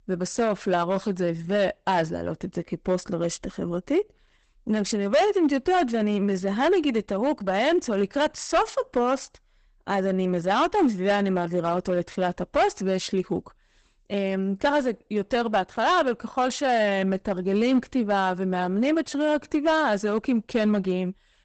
ובסוף לערוך את זה ואז להעלות את זה כפוסט לרשת החברתית. כשאני עובדת עם טיוטות ואני מזהה נגיד את הרוק באמצע או לקראת סוף הפוסט, אז אני מזהה אותם ואני מעבירה אותו לתחילת הפוסט ויש לי הוק. ככה זה יותר בהתחלה, אבל ככל שמתרגלים כתיבה ומאמנים את שריר הכתיבה, אז האוקים כן מגיעים